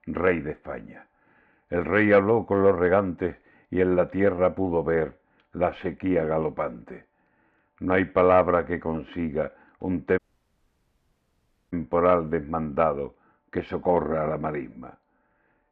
rey de España. El rey habló con los regantes y en la tierra pudo ver la sequía galopante. No hay palabra que consiga un temporal desmandado que socorra a la marisma.